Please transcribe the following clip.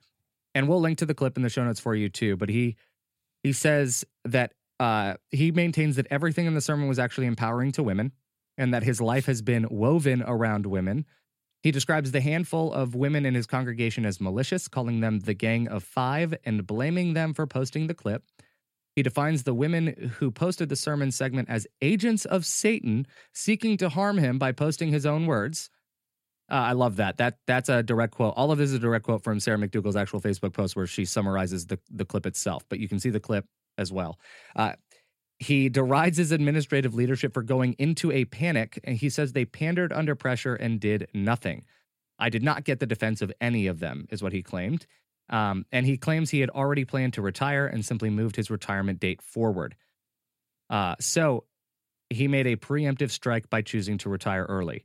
and we'll link to the clip in the show notes for you too but he he says that uh he maintains that everything in the sermon was actually empowering to women and that his life has been woven around women he describes the handful of women in his congregation as malicious calling them the gang of 5 and blaming them for posting the clip he defines the women who posted the sermon segment as agents of Satan seeking to harm him by posting his own words. Uh, I love that. That that's a direct quote. All of this is a direct quote from Sarah McDougal's actual Facebook post where she summarizes the, the clip itself, but you can see the clip as well. Uh, he derides his administrative leadership for going into a panic, and he says they pandered under pressure and did nothing. I did not get the defense of any of them, is what he claimed. Um, and he claims he had already planned to retire and simply moved his retirement date forward. Uh, so he made a preemptive strike by choosing to retire early.